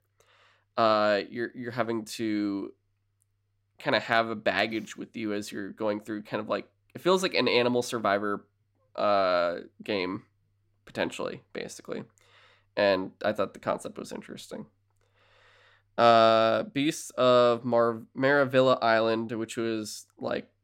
you're you're having to, kind of have a baggage with you as you're going through. Kind of like it feels like an animal survivor, uh, game, potentially, basically, and I thought the concept was interesting uh beasts of Mar- maravilla island which was like